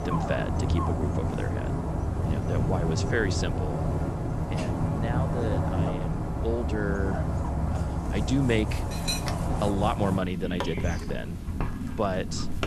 them fed, to keep a roof over their head. You know that why was very simple. And now that I am older, um, I do make a lot more money than I did back then. But